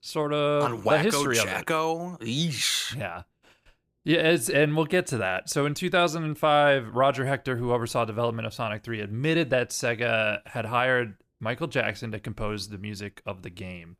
sort of on the wacko history Jacko. Of it. yeah, yeah it's, and we'll get to that so in 2005 roger hector who oversaw development of sonic 3 admitted that sega had hired michael jackson to compose the music of the game